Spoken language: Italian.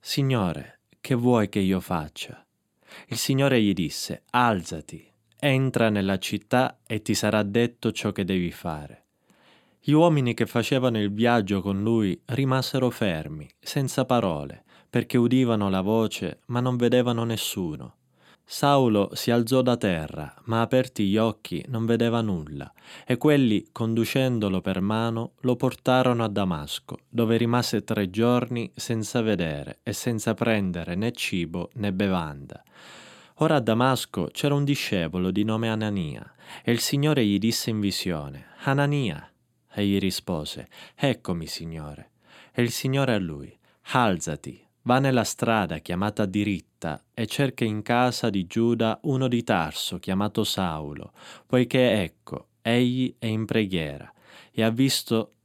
Signore, che vuoi che io faccia? il signore gli disse alzati entra nella città e ti sarà detto ciò che devi fare gli uomini che facevano il viaggio con lui rimasero fermi senza parole perché udivano la voce ma non vedevano nessuno Saulo si alzò da terra, ma aperti gli occhi non vedeva nulla, e quelli conducendolo per mano lo portarono a Damasco, dove rimase tre giorni senza vedere e senza prendere né cibo né bevanda. Ora a Damasco c'era un discepolo di nome Anania, e il Signore gli disse in visione, Anania, e gli rispose, Eccomi Signore, e il Signore a lui, Alzati. Va nella strada chiamata diritta e cerca in casa di Giuda uno di Tarso chiamato Saulo, poiché ecco, egli è in preghiera, e ha visto